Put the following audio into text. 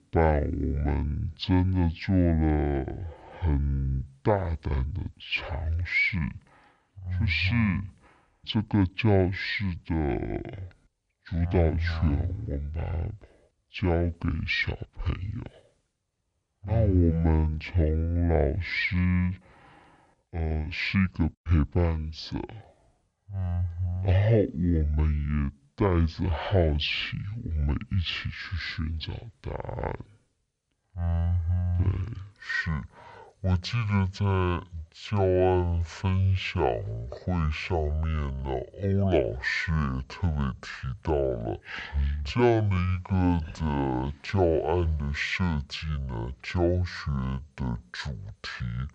伴，我们真的做了很大胆的尝试，就是这个教室的主导权，嗯、我们把它交给小朋友、嗯。那我们从老师，呃，是一个陪伴者。嗯哼，然后我们也带着好奇，我们一起去寻找答案。嗯哼，对，是我记得在教案分享会上面呢，欧老师也特别提到了这样的一个的教案的设计呢，教学的主题